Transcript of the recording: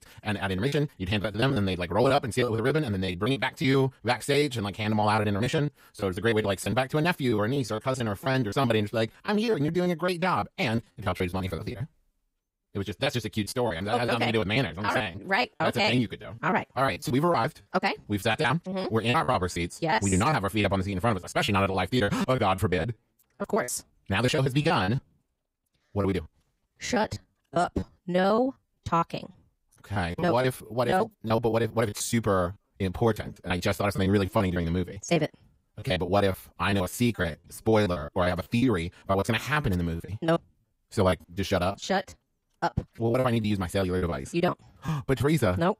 And at intermission, you'd hand that to them and then they'd like roll it up and seal it with a ribbon and then they'd bring it back to you backstage and like hand them all out at intermission. So it was a great way to like send back to a nephew or a niece or a cousin or a friend or somebody, and just be like, "I'm here, and you're doing a great job," and it helped raise money for the theater. It was just that's just a cute story. I'm mean, that oh, has okay. nothing to do with manners. I'm just all saying, right? that's okay. a thing you could do. All right, all right. So we've arrived. Okay, we've sat down. Mm-hmm. We're in our proper seats. Yes, we do not have our feet up on the seat in front of us, especially not at a live theater. oh, God forbid! Of course. Now the show has begun. What do we do? Shut up. No talking. Okay. But what if, what if, no, but what if, what if it's super important and I just thought of something really funny during the movie? Save it. Okay. But what if I know a secret, spoiler, or I have a theory about what's going to happen in the movie? No. So, like, just shut up? Shut up. Well, what if I need to use my cellular device? You don't. But Teresa. Nope.